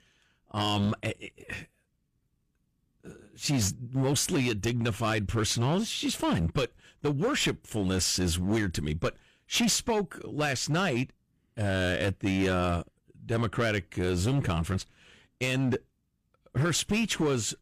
Um it, She's mostly a dignified person. All she's fine, but the worshipfulness is weird to me. But she spoke last night uh, at the uh, Democratic uh, Zoom conference, and her speech was